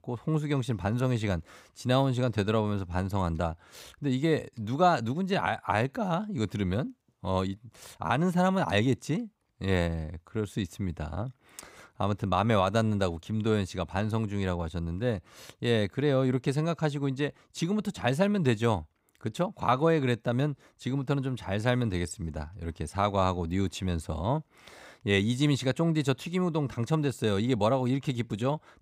홍수경씨는 반성의 시간. 지나온 시간 되돌아보면서 반성한다. 근데 이게 누가 누군지 아, 알까? 이거 들으면. 어 이, 아는 사람은 알겠지? 예, 그럴 수 있습니다. 아무튼 마음에 와닿는다고 김도연 씨가 반성 중이라고 하셨는데, 예, 그래요. 이렇게 생각하시고, 이제 지금부터 잘 살면 되죠. 그렇죠? 과거에 그랬다면 지금부터는 좀잘 살면 되겠습니다. 이렇게 사과하고 뉘우치면서. 예, 이지민 씨가 쫑디 저 튀김우동 당첨됐어요. 이게 뭐라고 이렇게 기쁘죠?